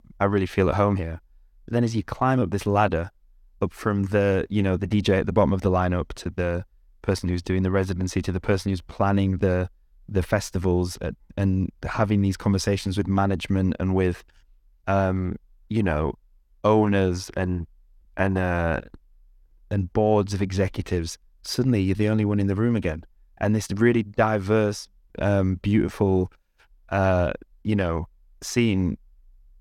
I really feel at home here. But then, as you climb up this ladder, up from the you know the DJ at the bottom of the lineup to the person who's doing the residency, to the person who's planning the the festivals at, and having these conversations with management and with um, you know owners and and uh, and boards of executives, suddenly you're the only one in the room again, and this really diverse, um, beautiful, uh, you know, scene.